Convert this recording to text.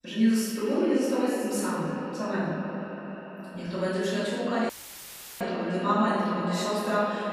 że nie z- spróbujmy nie zostawać z tym samym, samemu. Niech to będzie przyjaciółka, niech to będzie mama, niech to będzie siostra,